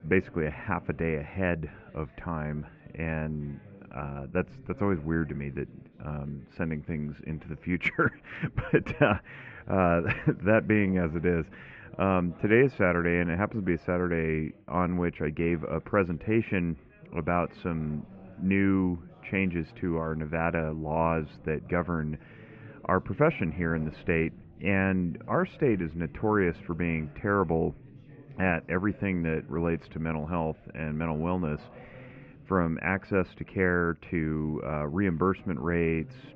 uh, basically a half a day ahead of time and. Uh, that's that's always weird to me that um, sending things into the future, but uh, uh, that being as it is, um, today is Saturday, and it happens to be a Saturday on which I gave a presentation about some new changes to our Nevada laws that govern our profession here in the state. And our state is notorious for being terrible at everything that relates to mental health and mental wellness. From access to care to uh, reimbursement rates